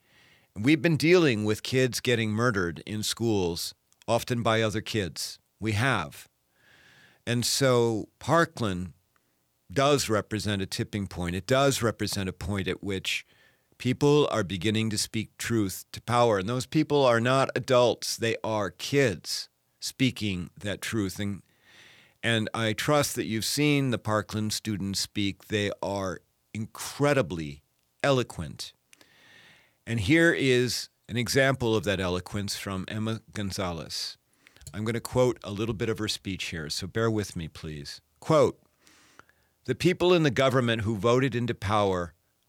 We've been dealing with kids getting murdered in schools, often by other kids. We have. And so, Parkland does represent a tipping point, it does represent a point at which People are beginning to speak truth to power. And those people are not adults. They are kids speaking that truth. And, and I trust that you've seen the Parkland students speak. They are incredibly eloquent. And here is an example of that eloquence from Emma Gonzalez. I'm going to quote a little bit of her speech here. So bear with me, please. Quote The people in the government who voted into power.